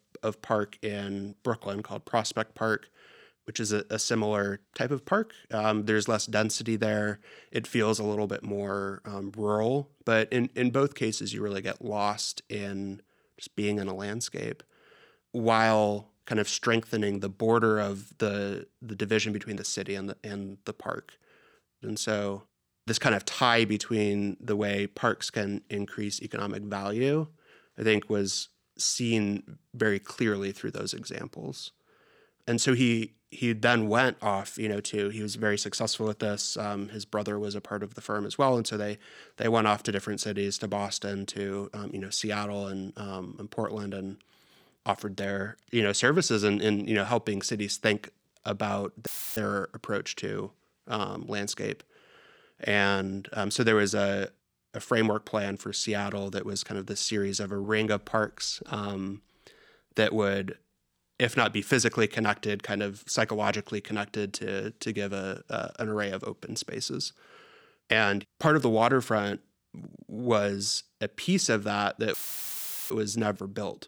of park in Brooklyn called Prospect Park. Which is a, a similar type of park. Um, there's less density there. It feels a little bit more um, rural. But in in both cases, you really get lost in just being in a landscape, while kind of strengthening the border of the the division between the city and the, and the park. And so this kind of tie between the way parks can increase economic value, I think, was seen very clearly through those examples. And so he. He then went off, you know. To he was very successful with this. Um, his brother was a part of the firm as well, and so they they went off to different cities, to Boston, to um, you know Seattle and um, and Portland, and offered their you know services and in, in you know helping cities think about their approach to um, landscape. And um, so there was a a framework plan for Seattle that was kind of the series of a ring of parks um, that would. If not be physically connected, kind of psychologically connected to to give a, a an array of open spaces, and part of the waterfront was a piece of that that was never built